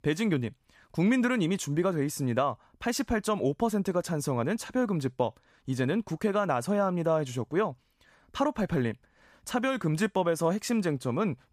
배진교님, 국민들은 이미 준비가 돼 있습니다. 88.5%가 찬성하는 차별금지법. 이제는 국회가 나서야 합니다. 해주셨고요. 8588님. 차별금지법에서 핵심 쟁점은